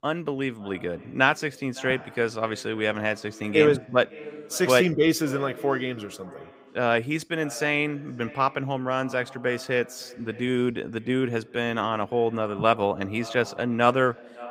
Unbelievably good. Not 16 straight because obviously we haven't had 16 it games, was but 16 but, bases in like four games or something. Uh, he's been insane, been popping home runs, extra base hits. The dude, the dude has been on a whole nother level, and he's just another